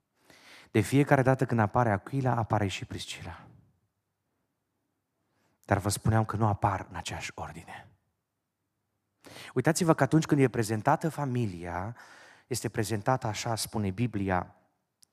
De fiecare dată când apare Aquila, apare și Priscila. Dar vă spuneam că nu apar în aceeași ordine. Uitați-vă că atunci când e prezentată familia, este prezentată așa, spune Biblia,